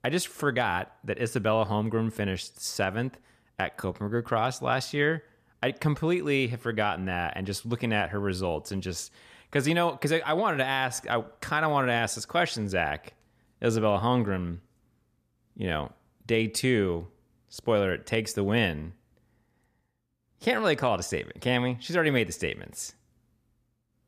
I just forgot that Isabella Holmgren finished seventh at copenhagen Cross last year. I completely have forgotten that. And just looking at her results, and just because, you know, because I, I wanted to ask, I kind of wanted to ask this question, Zach. Isabella Holmgren, you know, day two, spoiler it, takes the win. Can't really call it a statement, can we? She's already made the statements.